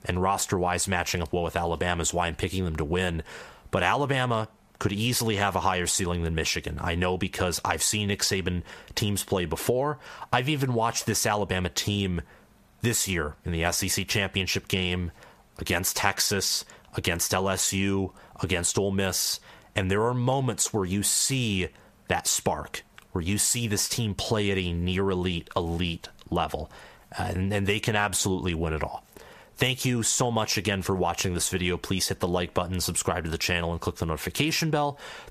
and roster wise, matching up well with Alabama is why I'm picking them to win. But Alabama could easily have a higher ceiling than Michigan. I know because I've seen Nick Saban teams play before. I've even watched this Alabama team this year in the SEC championship game against Texas, against LSU, against Ole Miss. And there are moments where you see that spark, where you see this team play at a near elite, elite level. And, and they can absolutely win it all thank you so much again for watching this video please hit the like button subscribe to the channel and click the notification bell